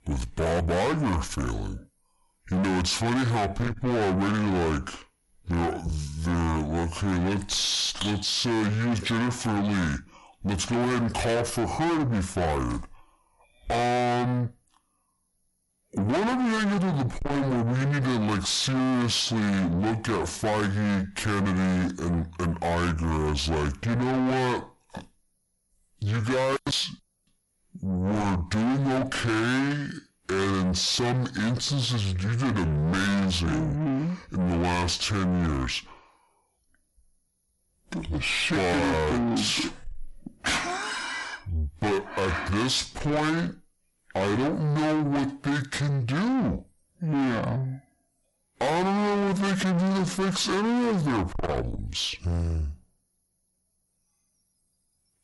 With Bob Iger failing. You know, it's funny how people are ready to like they're they're okay, let's let's uh, use Jennifer Lee. Let's go ahead and call for her to be fired. Um When are we gonna get to the point where we need to like seriously look at Feige, Kennedy, and and Iger as like, you know what? You guys were doing okay, and in some instances you did amazing mm-hmm. in the last 10 years. Let's but shaking a little bit. But at this point i don't know what they can do. yeah. i don't know what they can do to fix any of their problems.